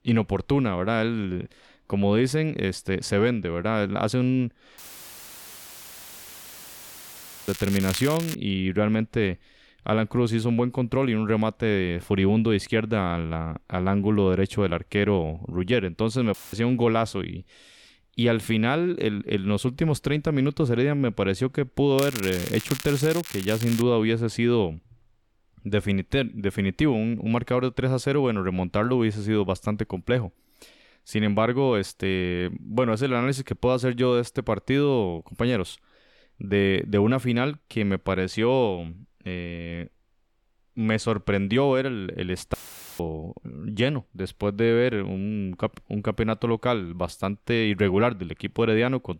inoportuna, ¿verdad? Él como dicen, este se vende, ¿verdad? Él hace un, determinación y realmente Alan Cruz hizo un buen control y un remate de furibundo de izquierda la, al ángulo derecho del arquero Rugger. Entonces me pareció un golazo y, y al final, en los últimos 30 minutos, Heredia me pareció que pudo haber hecho el tercero, que ya sin duda hubiese sido definitivo. Un, un marcador de 3 a 0, bueno, remontarlo hubiese sido bastante complejo. Sin embargo, este, bueno, ese es el análisis que puedo hacer yo de este partido, compañeros. De, de una final que me pareció... Eh, me sorprendió ver el, el estadio lleno después de ver un, un campeonato local bastante irregular del equipo herediano con